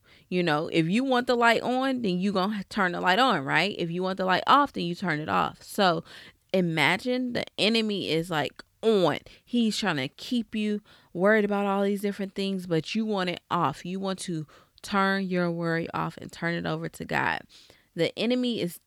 You know, if you want the light on, then you're going to turn the light on, right? If you want the light off, then you turn it off. So imagine the enemy is like on. He's trying to keep you worried about all these different things, but you want it off. You want to turn your worry off and turn it over to God. The enemy is